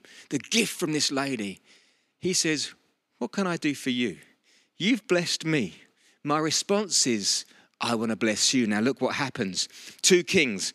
the gift from this lady. He says, "What can I do for you? You've blessed me. My response is, "I want to bless you." Now look what happens: Two kings,